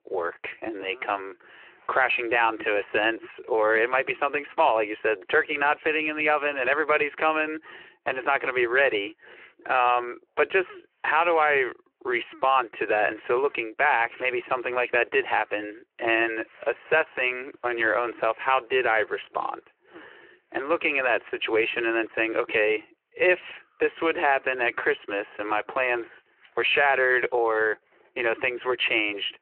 work and mm-hmm. they come crashing down to a sense? Or it might be something small, like you said, the turkey not fitting in the oven and everybody's coming and it's not going to be ready. Um, but just how do I respond to that? And so looking back, maybe something like that did happen and assessing on your own self how did I respond? Mm and looking at that situation and then saying okay if this would happen at christmas and my plans were shattered or you know things were changed